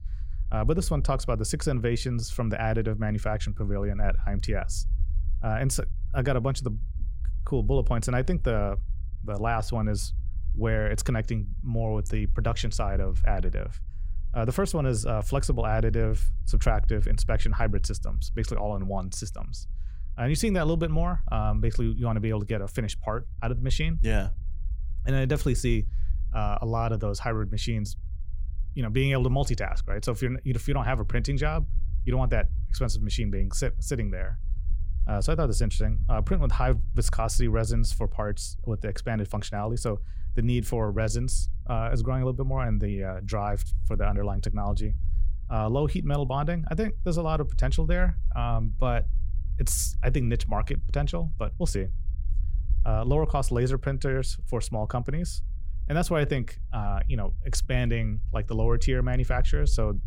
Uh, but this one talks about the six innovations from the additive manufacturing pavilion at IMTS. Uh, and so I got a bunch of the cool bullet points. And I think the the last one is where it's connecting more with the production side of additive. Uh, the first one is uh, flexible additive, subtractive inspection hybrid systems, basically all-in-one systems. And you're seeing that a little bit more? Um, basically, you want to be able to get a finished part out of the machine? Yeah. And I definitely see uh, a lot of those hybrid machines you know, being able to multitask, right? So if, you're, if you don't have a printing job, you don't want that expensive machine being sit, sitting there. Uh, so I thought this was interesting. Uh, print with high viscosity resins for parts with the expanded functionality. So the need for resins uh, is growing a little bit more, and the uh, drive for the underlying technology. Uh, low heat metal bonding. I think there's a lot of potential there, um, but it's I think niche market potential, but we'll see. Uh, lower cost laser printers for small companies, and that's why I think uh, you know expanding like the lower tier manufacturers, so